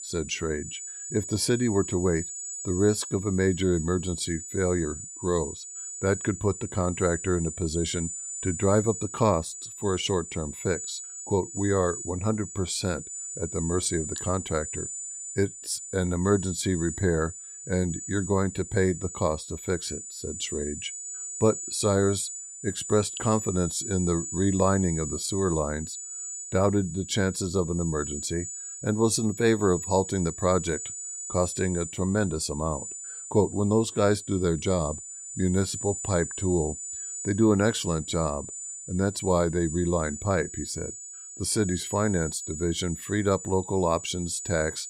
said Schrage. If the city were to wait, the risk of a major emergency failure grows. That could put the contractor in a position to drive up the costs for a short-term fix. Quote, we are 100% at the mercy of the contractor. It's an emergency repair, and you're going to pay the cost to fix it, said Schrage. But Sires expressed confidence in the relining of the sewer lines, doubted the chances of an emergency, and was in favor of halting the project. Costing a tremendous amount. Quote, when those guys do their job, municipal pipe tool, they do an excellent job, and that's why they reline pipe, he said. The city's finance division freed up local options, tax,